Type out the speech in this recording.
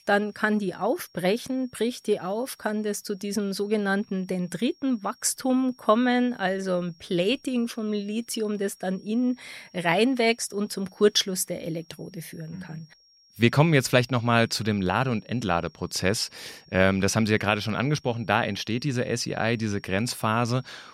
dann kann die aufbrechen, bricht die auf, kann das zu diesem sogenannten dendriten Wachstum kommen, also ein Plating vom Lithium, das dann innen reinwächst und zum Kurzschluss der Elektrode führen kann. Wir kommen jetzt vielleicht nochmal zu dem Lade- und Entladeprozess. Ähm, das haben Sie ja gerade schon angesprochen. Da entsteht diese SEI, diese Grenzphase.